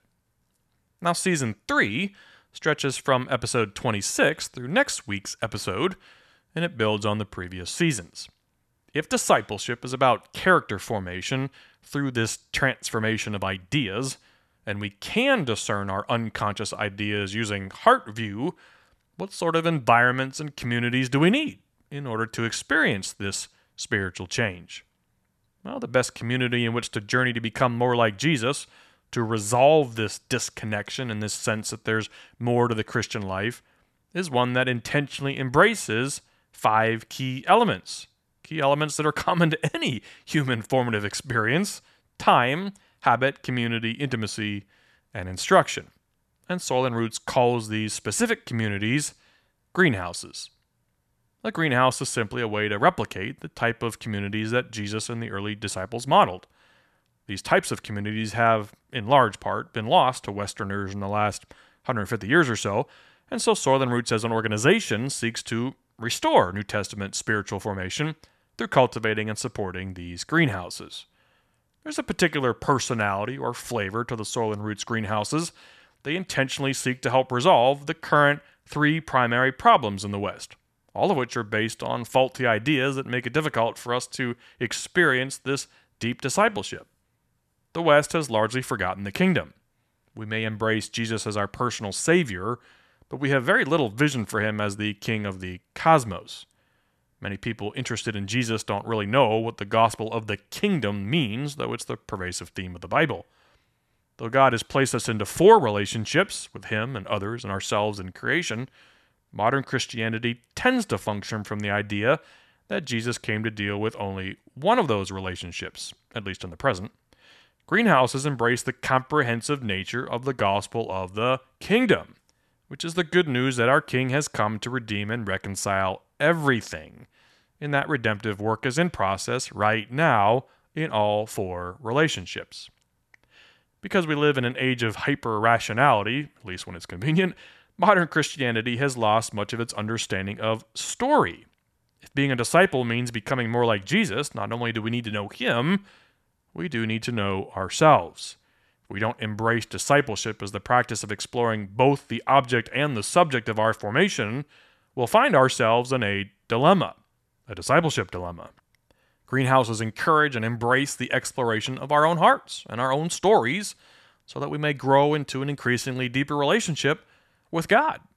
Now, season three stretches from episode 26 through next week's episode, and it builds on the previous seasons. If discipleship is about character formation through this transformation of ideas, and we can discern our unconscious ideas using heart view, what sort of environments and communities do we need in order to experience this spiritual change? Well, the best community in which to journey to become more like Jesus to resolve this disconnection in this sense that there's more to the Christian life, is one that intentionally embraces five key elements. Key elements that are common to any human formative experience, time, habit, community, intimacy, and instruction. And Soil and Roots calls these specific communities greenhouses. A greenhouse is simply a way to replicate the type of communities that Jesus and the early disciples modeled. These types of communities have... In large part, been lost to Westerners in the last 150 years or so, and so Soil and Roots as an organization seeks to restore New Testament spiritual formation through cultivating and supporting these greenhouses. There's a particular personality or flavor to the Soil and Roots greenhouses. They intentionally seek to help resolve the current three primary problems in the West, all of which are based on faulty ideas that make it difficult for us to experience this deep discipleship. The West has largely forgotten the kingdom. We may embrace Jesus as our personal savior, but we have very little vision for him as the king of the cosmos. Many people interested in Jesus don't really know what the gospel of the kingdom means, though it's the pervasive theme of the Bible. Though God has placed us into four relationships with him and others and ourselves in creation, modern Christianity tends to function from the idea that Jesus came to deal with only one of those relationships, at least in the present. Greenhouses embrace the comprehensive nature of the gospel of the kingdom, which is the good news that our king has come to redeem and reconcile everything, and that redemptive work is in process right now in all four relationships. Because we live in an age of hyper rationality, at least when it's convenient, modern Christianity has lost much of its understanding of story. If being a disciple means becoming more like Jesus, not only do we need to know him, we do need to know ourselves. If we don't embrace discipleship as the practice of exploring both the object and the subject of our formation, we'll find ourselves in a dilemma, a discipleship dilemma. Greenhouses encourage and embrace the exploration of our own hearts and our own stories so that we may grow into an increasingly deeper relationship with God